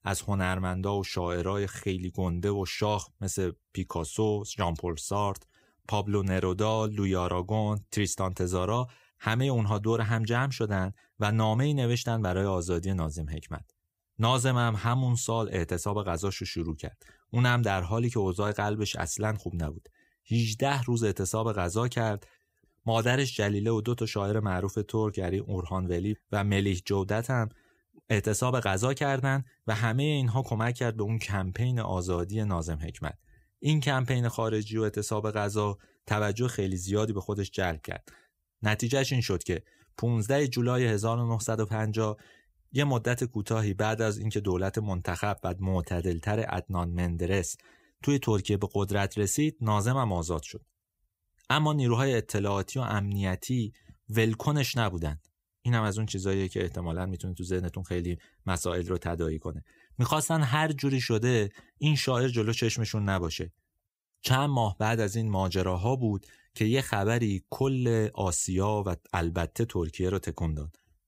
از هنرمندا و شاعرای خیلی گنده و شاخ مثل پیکاسو، جان سارت، پابلو نرودا، لوی آراگون، تریستان تزارا همه اونها دور هم جمع شدن و نامه ای نوشتن برای آزادی نازم حکمت نازم هم همون سال اعتصاب غذاش رو شروع کرد اون هم در حالی که اوضاع قلبش اصلا خوب نبود 18 روز اعتصاب غذا کرد مادرش جلیله و دو تا شاعر معروف ترک یعنی اورهان ولی و ملیح جودت هم اعتصاب غذا کردند و همه اینها کمک کرد به اون کمپین آزادی نازم حکمت این کمپین خارجی و اعتصاب غذا توجه خیلی زیادی به خودش جلب کرد نتیجهش این شد که 15 جولای 1950 یه مدت کوتاهی بعد از اینکه دولت منتخب و معتدلتر ادنان مندرس توی ترکیه به قدرت رسید نازم هم آزاد شد اما نیروهای اطلاعاتی و امنیتی ولکنش نبودند این هم از اون چیزاییه که احتمالا میتونه تو ذهنتون خیلی مسائل رو تدایی کنه میخواستن هر جوری شده این شاعر جلو چشمشون نباشه چند ماه بعد از این ماجراها بود که یه خبری کل آسیا و البته ترکیه رو تکون داد